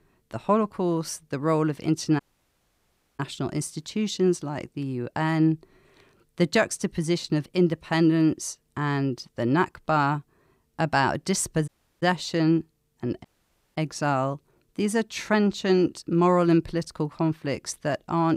the Holocaust, the role of international institutions like the UN, the juxtaposition of independence and the Nakba. About dispossession and exile, these are trenchant moral and political conflicts that